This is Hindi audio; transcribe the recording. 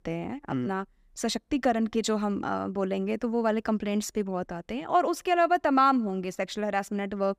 हैं hmm. अपना सशक्तिकरण के जो हम बोलेंगे तो वो वाले कंप्लेंट्स भी बहुत आते हैं और उसके अलावा तमाम होंगे सेक्शल हरासमेंट वर्क